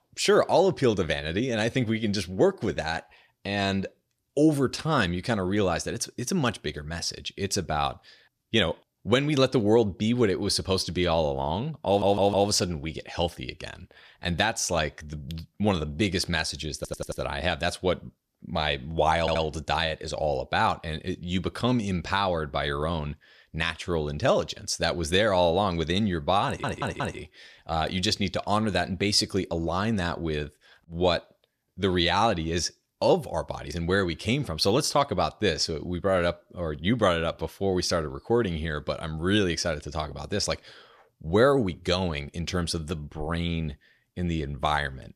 sure, I'll appeal to vanity, and I think we can just work with that. And over time, you kind of realize that it's it's a much bigger message. It's about you know. When we let the world be what it was supposed to be all along, all of a sudden we get healthy again. And that's like the, one of the biggest messages that I have. That's what my wild diet is all about. And it, you become empowered by your own natural intelligence that was there all along within your body. Uh, you just need to honor that and basically align that with what the reality is. Of our bodies and where we came from. So let's talk about this. We brought it up, or you brought it up before we started recording here, but I'm really excited to talk about this. Like, where are we going in terms of the brain in the environment?